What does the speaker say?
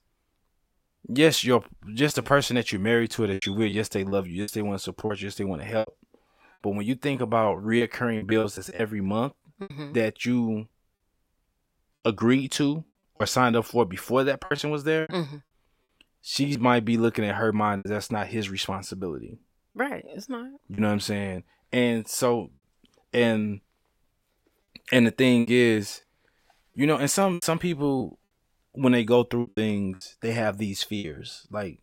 yes, you're just a person that you're married to or that you with. Yes, they love you. Yes, they want to support you. Yes, they want to help. But when you think about reoccurring bills that's every month mm-hmm. that you agree to or signed up for before that person was there. Mm-hmm. She might be looking at her mind as that's not his responsibility. Right, it's not. You know what I'm saying? And so and and the thing is, you know, and some some people when they go through things, they have these fears. Like